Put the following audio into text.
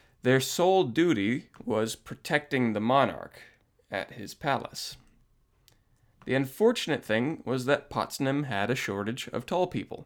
Their sole duty was protecting the monarch at his palace. The unfortunate thing was that Potsdam had a shortage of tall people.